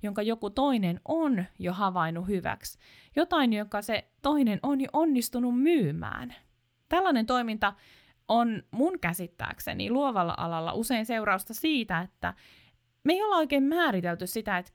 jonka joku toinen on jo havainnut hyväksi. Jotain, jonka se toinen on jo onnistunut myymään. Tällainen toiminta on mun käsittääkseni luovalla alalla usein seurausta siitä, että me ei olla oikein määritelty sitä, että